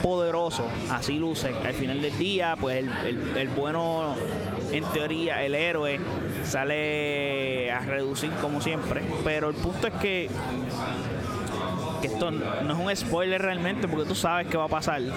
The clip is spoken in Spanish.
poderoso. Así luce. Al final del día, pues el, el, el bueno, en teoría, el héroe. Sale a reducir como siempre. Pero el punto es que... Que esto no es un spoiler realmente. Porque tú sabes qué va a pasar.